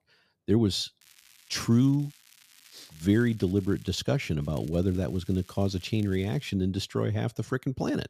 there was true, very deliberate discussion about whether that was going to cause a chain reaction and destroy half the frickin'